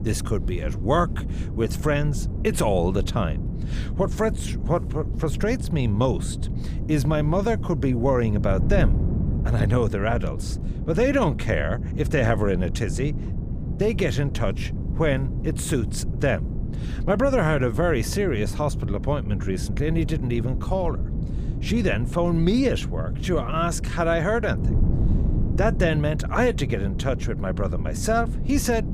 This could be at work, with friends, it's all the time what frets what frustrates me most is my mother could be worrying about them and i know they're adults but they don't care if they have her in a tizzy they get in touch when it suits them my brother had a very serious hospital appointment recently and he didn't even call her she then phoned me at work to ask had i heard anything that then meant I had to get in touch with my brother myself. He said,